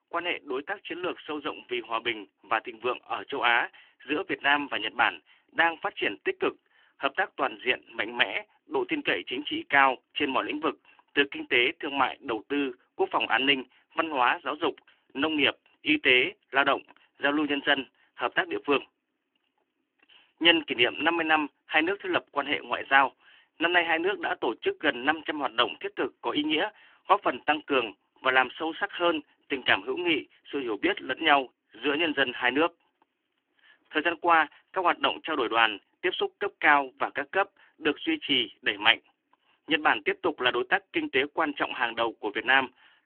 quan hệ đối tác chiến lược sâu rộng vì hòa bình và thịnh vượng ở châu Á giữa Việt Nam và Nhật Bản đang phát triển tích cực, hợp tác toàn diện, mạnh mẽ, độ tin cậy chính trị cao trên mọi lĩnh vực từ kinh tế, thương mại, đầu tư, quốc phòng an ninh, văn hóa giáo dục, nông nghiệp, y tế, lao động, giao lưu nhân dân, hợp tác địa phương. Nhân kỷ niệm 50 năm hai nước thiết lập quan hệ ngoại giao, Năm nay hai nước đã tổ chức gần 500 hoạt động thiết thực có ý nghĩa, góp phần tăng cường và làm sâu sắc hơn tình cảm hữu nghị, sự hiểu biết lẫn nhau giữa nhân dân hai nước. Thời gian qua, các hoạt động trao đổi đoàn, tiếp xúc cấp cao và các cấp được duy trì đẩy mạnh. Nhật Bản tiếp tục là đối tác kinh tế quan trọng hàng đầu của Việt Nam,